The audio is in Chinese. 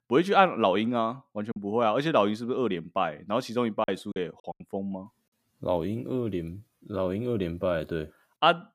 不会去按老鹰啊，完全不会啊！而且老鹰是不是二连败？然后其中一败输给黄蜂吗？老鹰二连，老鹰二连败，对啊